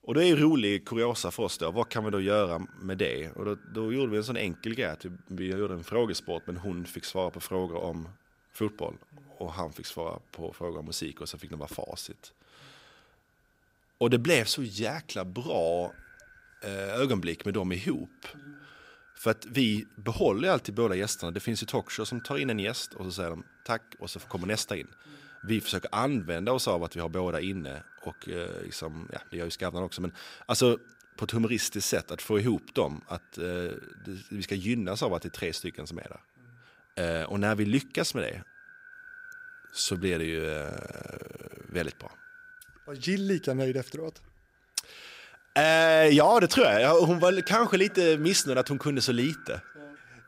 Och det är ju rolig kuriosa för oss då, vad kan vi då göra med det? Och då, då gjorde vi en sån enkel grej, vi gjorde en frågesport men hon fick svara på frågor om fotboll och han fick svara på frågor om musik och så fick de vara facit. Och det blev så jäkla bra eh, ögonblick med dem ihop. Mm. För att vi behåller alltid båda gästerna. Det finns ju talkshow som tar in en gäst och så säger de tack och så kommer mm. nästa in. Vi försöker använda oss av att vi har båda inne och liksom, ja, det gör ju Skavlan också, men alltså på ett humoristiskt sätt att få ihop dem, att uh, det, vi ska gynnas av att det är tre stycken som är där. Mm. Uh, och när vi lyckas med det så blir det ju uh, väldigt bra. gillar Jill lika nöjd efteråt? Uh, ja, det tror jag. Hon var kanske lite missnöjd att hon kunde så lite.